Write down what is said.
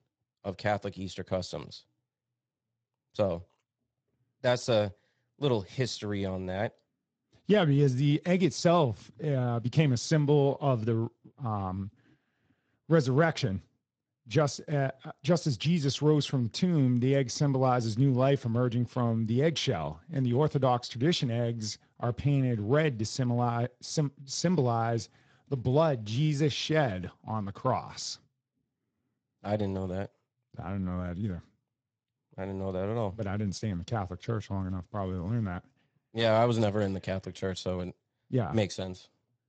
of Catholic Easter customs. So. That's a little history on that. Yeah, because the egg itself uh, became a symbol of the um, resurrection. Just at, just as Jesus rose from the tomb, the egg symbolizes new life emerging from the eggshell. In the Orthodox tradition, eggs are painted red to symbolize, sim- symbolize the blood Jesus shed on the cross. I didn't know that. I didn't know that either. I didn't know that at all. But I didn't stay in the Catholic Church long enough probably to learn that. Yeah, I was never in the Catholic Church, so it yeah. makes sense.